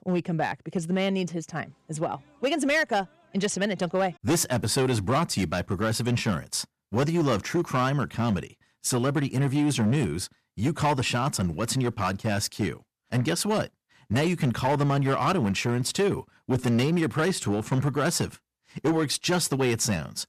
when we come back, because the man needs his time as well. Wiggins, America, in just a minute. don't go away. This episode is brought to you by Progressive Insurance, whether you love true crime or comedy. Celebrity interviews or news, you call the shots on what's in your podcast queue. And guess what? Now you can call them on your auto insurance too with the Name Your Price tool from Progressive. It works just the way it sounds.